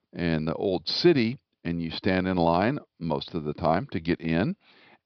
in the old city and you stand in line most of the time to get in.